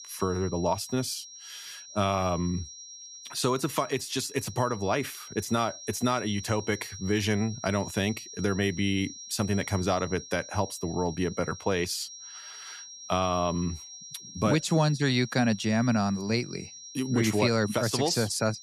further the lostness um so it's a fun, it's just it's a part of life it's not it's not a utopic vision i don't think there may be something that comes out of it that helps the world be a better place um but which ones are you kind of jamming on lately which you feel are, are successful